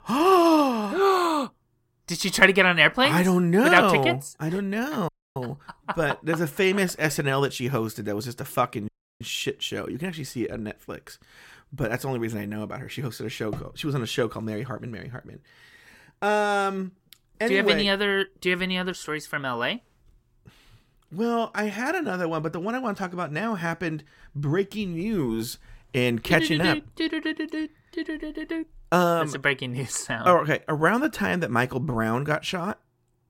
Did she try to get on airplanes? I don't know. Without tickets? I don't know. but there's a famous SNL that she hosted that was just a fucking shit show. You can actually see it on Netflix. But that's the only reason I know about her. She hosted a show called. She was on a show called Mary Hartman. Mary Hartman. Um. Anyway. Do you have any other? Do you have any other stories from LA? Well, I had another one, but the one I want to talk about now happened. Breaking news and catching up. It's um, a breaking news sound. Oh, okay. Around the time that Michael Brown got shot,